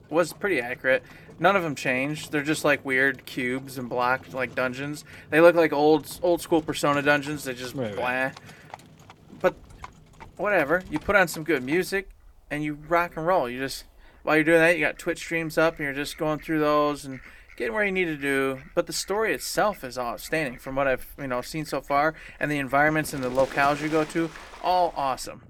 was pretty accurate. None of them changed. They're just like weird cubes and blocked like dungeons. They look like old, old school persona dungeons. They just Maybe. blah. But whatever. You put on some good music and you rock and roll. You just, while you're doing that, you got Twitch streams up and you're just going through those and, Getting where you need to do, but the story itself is outstanding from what I've you know seen so far, and the environments and the locales you go to, all awesome.